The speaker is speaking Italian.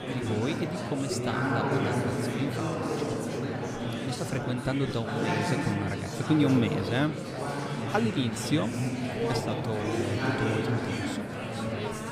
di voi e di come sta andando la relazione. Infatti, dice, mi sto frequentando da un mese con una ragazza, quindi un mese. All'inizio è stato tutto molto intenso, quindi parliamo